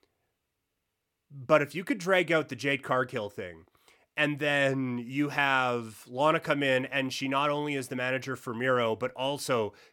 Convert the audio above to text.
But if you could drag out the Jade Cargill thing, and then you have Lana come in, and she not only is the manager for Miro, but also